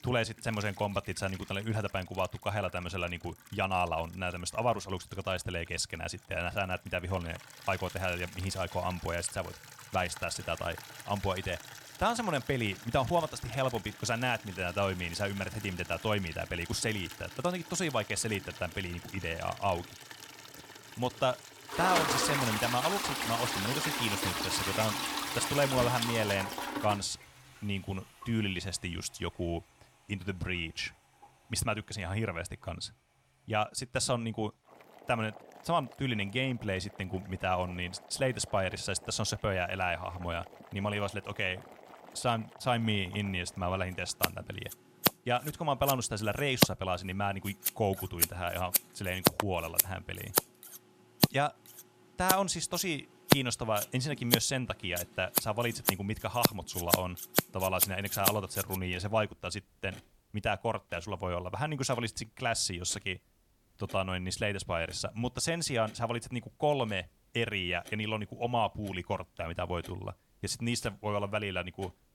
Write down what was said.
tulee sitten semmoiseen kombattiin, että sä niin päin kuvattu kahdella tämmöisellä niin kun, janalla, on nämä tämmöiset avaruusalukset, jotka taistelee keskenään ja sitten, ja sä näet, mitä vihollinen aikoo tehdä ja mihin se aikoo ampua, ja sitten sä voit väistää sitä tai ampua itse. Tämä on semmoinen peli, mitä on huomattavasti helpompi, kun sä näet, miltä tämä toimii, niin sä ymmärrät heti, miten tämä toimii tämä peli, kun selittää. Tämä on jotenkin tosi vaikea selittää tämän peli niin ideaa auki. Mutta tämä on siis semmoinen, mitä mä aluksi mä ostin. Mä olin tosi kiinnostunut tässä, kun tämän, tässä tulee mulla vähän mieleen kans niin kuin tyylillisesti just joku Into the Breach, mistä mä tykkäsin ihan hirveästi kans. Ja sitten tässä on niin kuin tämmöinen saman tyylinen gameplay sitten, kuin mitä on niin Slate Spireissa, ja sitten tässä on se eläinhahmoja. Niin mä olin vaan että okei, Sain, sain me in ja mä lähdin testaan tätä peliä. Ja nyt kun mä oon pelannut sitä sillä reissussa pelasin, niin mä niinku koukutuin tähän ihan silleen niin kuin huolella tähän peliin. Ja tää on siis tosi kiinnostava ensinnäkin myös sen takia, että sä valitset niinku mitkä hahmot sulla on tavallaan sinä ennen kuin sä aloitat sen runiin ja se vaikuttaa sitten mitä kortteja sulla voi olla. Vähän niinku sä valitsit sen klassi jossakin tota niin Slay the Spireissa. Mutta sen sijaan sä valitset niinku kolme eriä ja niillä on niinku omaa puulikortteja mitä voi tulla. Ja sitten niistä voi olla välillä, niiden